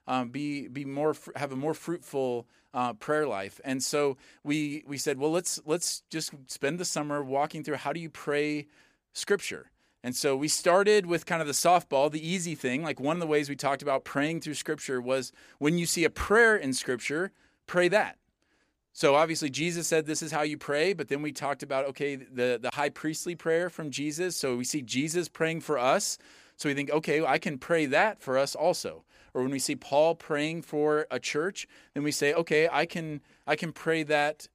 um, be be more have a more fruitful uh, prayer life? And so we we said, well, let's let's just spend the summer walking through how do you pray scripture. And so we started with kind of the softball, the easy thing. Like one of the ways we talked about praying through scripture was when you see a prayer in scripture, pray that. So obviously Jesus said this is how you pray, but then we talked about okay, the the high priestly prayer from Jesus, so we see Jesus praying for us. So we think, okay, well, I can pray that for us also. Or when we see Paul praying for a church, then we say, okay, I can I can pray that